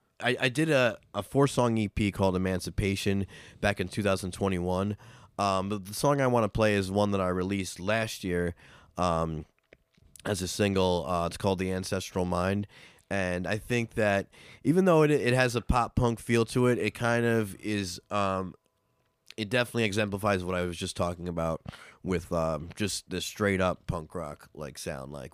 I, I did a, a four song ep called emancipation back in 2021 um, but the song i want to play is one that i released last year um, as a single uh, it's called the ancestral mind and I think that even though it, it has a pop punk feel to it, it kind of is. Um, it definitely exemplifies what I was just talking about with um, just the straight up punk rock like sound,